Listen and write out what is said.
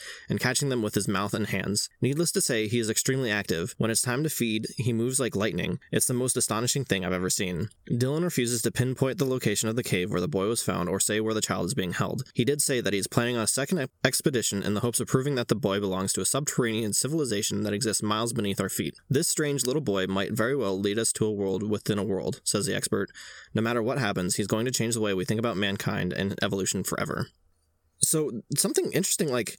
and catching them with his mouth and hands. Needless to say, he is extremely active. When it's time to feed, he moves like lightning. It's the most astonishing thing I've ever seen. Dylan refuses to pinpoint the location of the cave where the boy was found or say where the child is being held. He did say that he is planning on a second expedition in the hopes of proving that the boy belongs to a subterranean civilization that exists miles beneath our feet. This strange little boy might very well lead us to a world within a world, says the expert. No matter what happens, he's going to change the way we think about mankind and evolution forever. So, something interesting like,